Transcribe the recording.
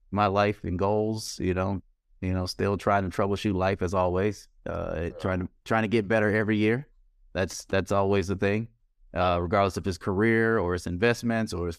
my life and goals. You know, you know, still trying to troubleshoot life as always. Uh, trying to trying to get better every year. That's that's always the thing. Uh, regardless of his career or his investments or his